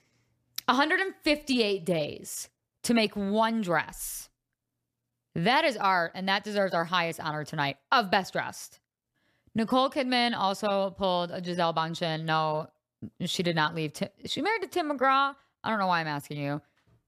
158 days to make one dress. That is art, and that deserves our highest honor tonight. of best dressed. Nicole Kidman also pulled a Giselle Bundchen. No, she did not leave Tim. She married to Tim McGraw. I don't know why I'm asking you.